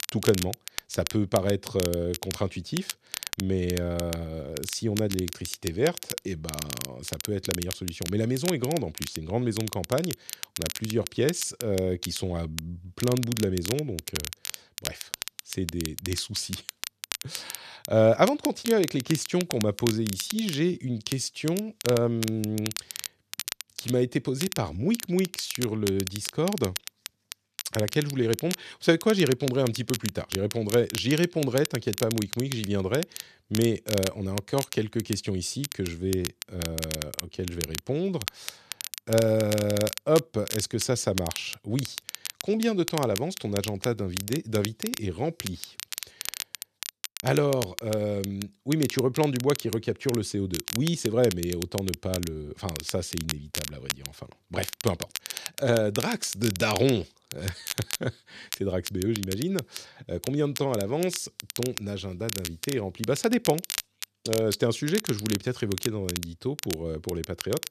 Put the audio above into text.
Tout connement. Ça peut paraître euh, contre-intuitif, mais euh, si on a de l'électricité verte, eh ben, ça peut être la meilleure solution. Mais la maison est grande en plus. C'est une grande maison de campagne. On a plusieurs pièces euh, qui sont à plein de bouts de la maison. Donc, euh, bref, c'est des, des soucis. Euh, avant de continuer avec les questions qu'on m'a posées ici, j'ai une question euh, qui m'a été posée par Mouik Mouik sur le Discord. À laquelle je voulais répondre. Vous savez quoi, j'y répondrai un petit peu plus tard. J'y répondrai, j'y répondrai. T'inquiète pas, Mouik Mouik, j'y viendrai. Mais euh, on a encore quelques questions ici que je vais euh, auxquelles je vais répondre. Euh, hop, est-ce que ça, ça marche Oui. Combien de temps à l'avance ton agenda d'invité, d'invité est rempli alors, euh, oui, mais tu replantes du bois qui recapture le CO2. Oui, c'est vrai, mais autant ne pas le. Enfin, ça, c'est inévitable, à vrai dire, en enfin, Bref, peu importe. Euh, Drax de Daron. c'est Drax BE, j'imagine. Euh, combien de temps à l'avance ton agenda d'invité est rempli bah, Ça dépend. Euh, c'était un sujet que je voulais peut-être évoquer dans un dito pour, euh, pour les patriotes.